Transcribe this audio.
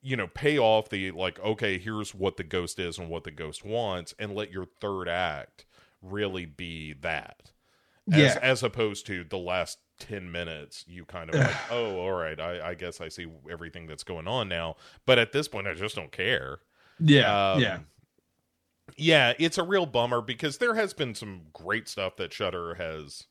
you know, pay off the like, okay, here's what the ghost is and what the ghost wants, and let your third act really be that. As, yeah. as opposed to the last 10 minutes, you kind of, like, oh, all right, I, I guess I see everything that's going on now. But at this point, I just don't care. Yeah. Um, yeah. Yeah. It's a real bummer because there has been some great stuff that Shudder has